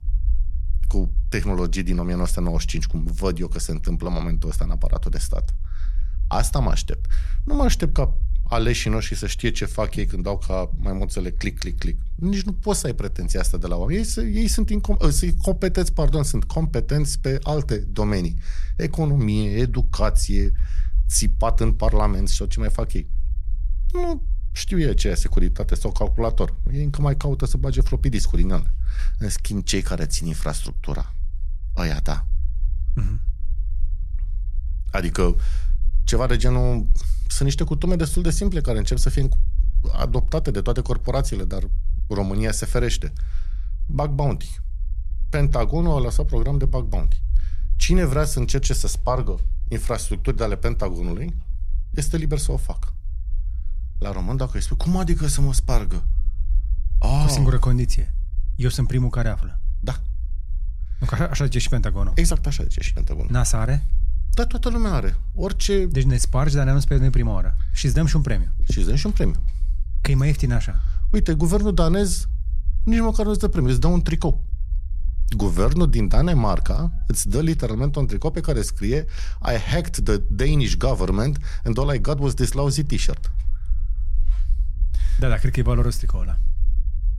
cu tehnologii din 1995, cum văd eu că se întâmplă în momentul ăsta în aparatul de stat. Asta mă aștept. Nu mă aștept ca aleșii și să știe ce fac ei când dau ca mai moțele clic, click, click. Nici nu poți să ai pretenția asta de la oameni. Ei, să, ei sunt, se competenți, pardon, sunt competenți pe alte domenii. Economie, educație, țipat în parlament și ce mai fac ei. Nu știu ei ce e securitate sau calculator. Ei încă mai caută să bage flopi discuri în alea. În schimb, cei care țin infrastructura. Aia da. Mm-hmm. Adică ceva de genul, sunt niște cutume destul de simple care încep să fie adoptate de toate corporațiile, dar România se ferește. Bug bounty. Pentagonul a lăsat program de bug bounty. Cine vrea să încerce să spargă infrastructuri de-ale Pentagonului, este liber să o facă. La român, dacă îi spui cum adică să mă spargă? Oh. Cu singură condiție. Eu sunt primul care află. Da. Așa, așa zice și Pentagonul. Exact așa zice și Pentagonul. NASA are. Dar toată lumea are. Orice... Deci ne spargi, dar ne pe noi prima oară. Și îți dăm și un premiu. Și îți dăm și un premiu. Că e mai ieftin așa. Uite, guvernul danez nici măcar nu îți dă premiu. Îți dă un tricou. Guvernul din Danemarca îți dă literalmente un tricou pe care scrie I hacked the Danish government and all I got was this lousy t-shirt. Da, da, cred că e valoros tricou ăla.